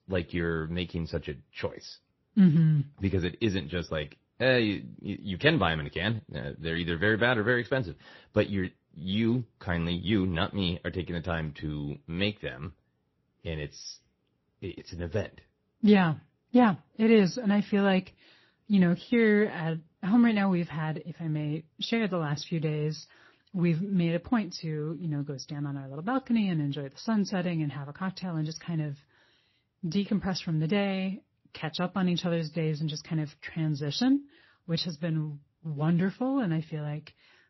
like you're making such a choice mm-hmm. because it isn't just like eh, you, you can buy them in a can uh, they're either very bad or very expensive but you're you kindly you not me are taking the time to make them and it's it's an event yeah yeah, it is. And I feel like, you know, here at home right now, we've had, if I may share the last few days, we've made a point to, you know, go stand on our little balcony and enjoy the sun setting and have a cocktail and just kind of decompress from the day, catch up on each other's days and just kind of transition, which has been wonderful. And I feel like